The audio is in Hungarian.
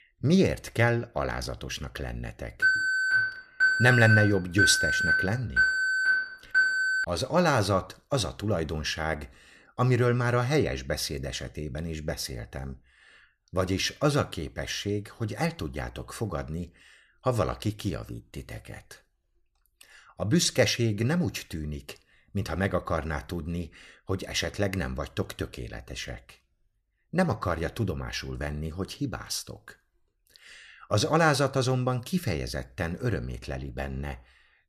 Miért kell alázatosnak lennetek? Nem lenne jobb győztesnek lenni? Az alázat az a tulajdonság, amiről már a helyes beszéd esetében is beszéltem, vagyis az a képesség, hogy el tudjátok fogadni, ha valaki kiavít titeket. A büszkeség nem úgy tűnik, mintha meg akarná tudni, hogy esetleg nem vagytok tökéletesek. Nem akarja tudomásul venni, hogy hibáztok. Az alázat azonban kifejezetten örömét leli benne.